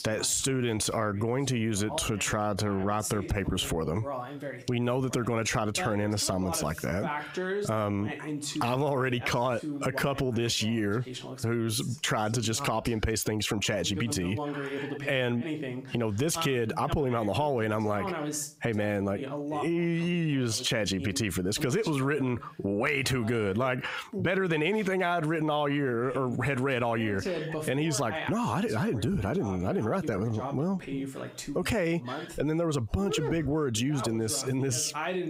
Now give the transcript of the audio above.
that students are going to use it to try to write their papers for them we know that they're going to try to turn in assignments like that um, i've already caught a couple this year Who's tried to just copy and paste things from chat GPT. And you know, this kid, I pull him out in the hallway and I'm like, Hey man, like you, you use chat GPT for this. Cause it was written way too good. Like better than anything I'd written all year or, or had read all year. And he's like, no, I didn't, I didn't do it. I didn't, I didn't write that. Like, well, okay. And then there was a bunch of big words used in this, in this